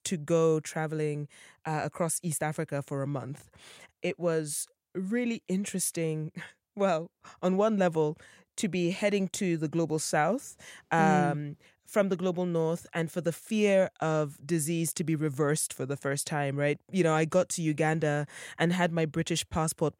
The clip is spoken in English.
to go traveling uh, across east africa for a month it was really interesting well on one level to be heading to the global south um mm. From the global north, and for the fear of disease to be reversed for the first time, right? You know, I got to Uganda and had my British passport